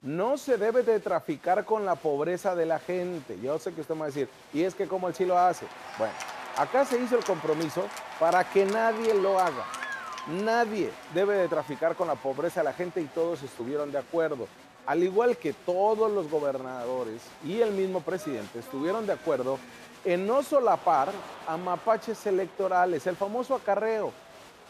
no se debe de traficar con la pobreza de la gente. Yo sé que usted me va a decir, ¿y es que cómo el chilo hace? Bueno, acá se hizo el compromiso para que nadie lo haga. Nadie debe de traficar con la pobreza de la gente y todos estuvieron de acuerdo, al igual que todos los gobernadores y el mismo presidente estuvieron de acuerdo en no solapar a mapaches electorales el famoso acarreo